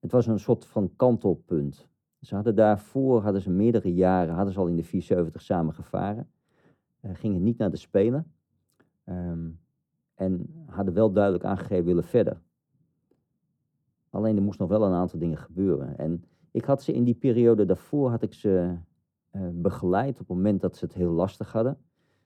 Het was een soort van kantelpunt. Ze hadden daarvoor hadden ze meerdere jaren hadden ze al in de 74 samen gevaren, gingen niet naar de spelen en hadden wel duidelijk aangegeven willen verder. Alleen er moest nog wel een aantal dingen gebeuren en ik had ze in die periode daarvoor had ik ze uh, begeleid op het moment dat ze het heel lastig hadden